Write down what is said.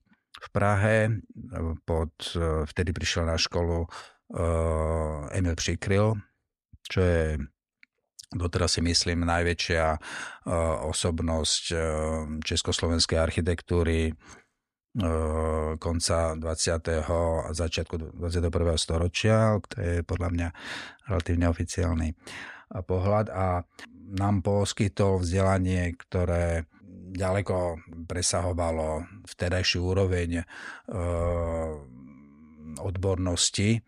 v Prahe. Pod, vtedy prišiel na školu uh, Emil Přikryl, čo je doteraz si myslím najväčšia uh, osobnosť uh, československej architektúry konca 20. a začiatku 21. storočia, to je podľa mňa relatívne oficiálny pohľad a nám poskytol vzdelanie, ktoré ďaleko presahovalo vtedajšiu úroveň odbornosti